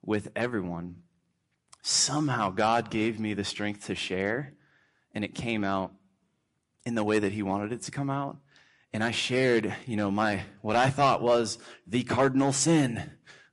with everyone somehow god gave me the strength to share and it came out in the way that he wanted it to come out and i shared you know my what i thought was the cardinal sin